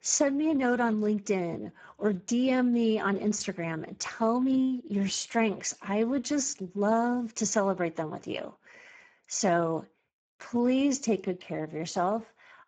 Send me a note on LinkedIn or DM me on Instagram and tell me your strengths. I would just love to celebrate them with you. So please take good care of yourself.